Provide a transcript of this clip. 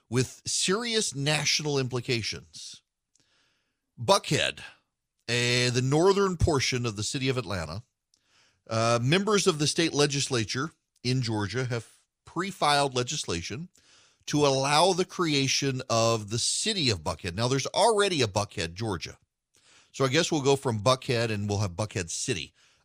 with serious national implications. Buckhead, uh, the northern portion of the city of Atlanta. Uh, members of the state legislature in Georgia have pre-filed legislation to allow the creation of the city of Buckhead. Now, there's already a Buckhead, Georgia, so I guess we'll go from Buckhead and we'll have Buckhead City.